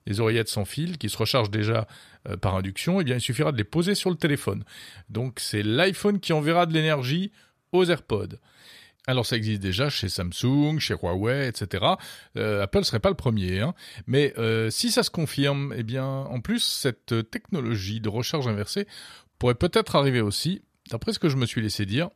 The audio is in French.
hein, oreillettes sans fil qui se rechargent déjà euh, par induction, et eh bien, il suffira de les poser sur le téléphone. Donc, c'est l'iPhone qui enverra de l'énergie aux AirPods. Alors, ça existe déjà chez Samsung, chez Huawei, etc. Euh, Apple ne serait pas le premier. Hein. Mais euh, si ça se confirme, eh bien, en plus, cette technologie de recharge inversée pourrait peut-être arriver aussi, d'après ce que je me suis laissé dire,